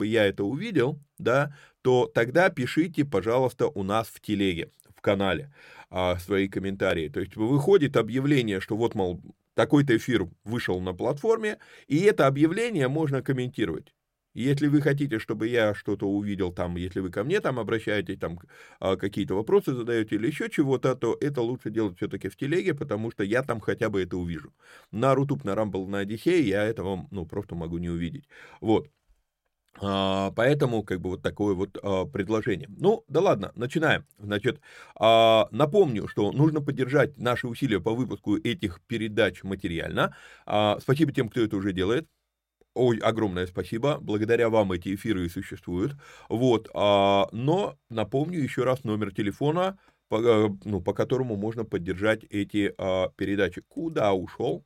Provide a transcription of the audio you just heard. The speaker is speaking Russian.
я это увидел, да, то тогда пишите, пожалуйста, у нас в Телеге. В канале свои комментарии то есть выходит объявление что вот мол такой-то эфир вышел на платформе и это объявление можно комментировать если вы хотите чтобы я что-то увидел там если вы ко мне там обращаетесь там какие-то вопросы задаете или еще чего-то то это лучше делать все таки в телеге потому что я там хотя бы это увижу на рутуб на рамбл на одессе я этого ну просто могу не увидеть вот Uh, поэтому, как бы, вот такое вот uh, предложение. Ну, да ладно, начинаем. Значит, uh, напомню, что нужно поддержать наши усилия по выпуску этих передач материально. Uh, спасибо тем, кто это уже делает. Ой, огромное спасибо. Благодаря вам эти эфиры и существуют. Вот, uh, но напомню еще раз номер телефона, по, uh, ну, по которому можно поддержать эти uh, передачи. Куда ушел?